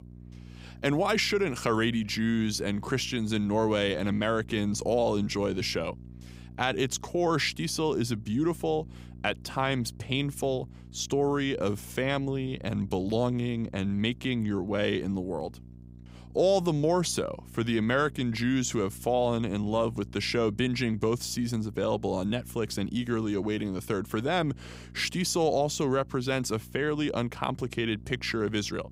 And why shouldn't Haredi Jews and Christians in Norway and Americans all enjoy the show? At its core, Shtisel is a beautiful, at times painful, story of family and belonging and making your way in the world. All the more so for the American Jews who have fallen in love with the show, binging both seasons available on Netflix and eagerly awaiting the third. For them, Shtisel also represents a fairly uncomplicated picture of Israel,